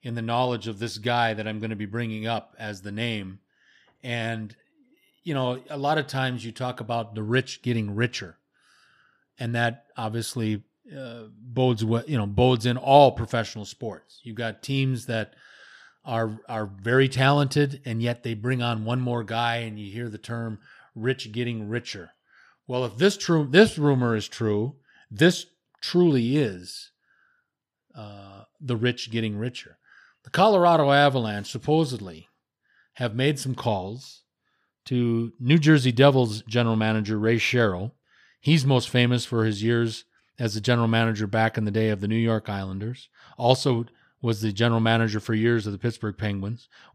in the knowledge of this guy that i'm going to be bringing up as the name and you know a lot of times you talk about the rich getting richer and that obviously uh, bodes what well, you know bodes in all professional sports you've got teams that are are very talented and yet they bring on one more guy and you hear the term rich getting richer well, if this true this rumor is true, this truly is uh, the rich getting richer. The Colorado Avalanche supposedly have made some calls to New Jersey Devils general manager Ray Sherrill. He's most famous for his years as the general manager back in the day of the New York Islanders. Also was the general manager for years of the Pittsburgh Penguins,